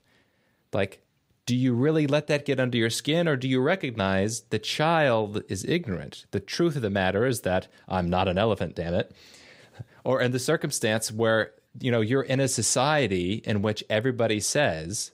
like do you really let that get under your skin, or do you recognize the child is ignorant? The truth of the matter is that I'm not an elephant, damn it, or in the circumstance where you know you're in a society in which everybody says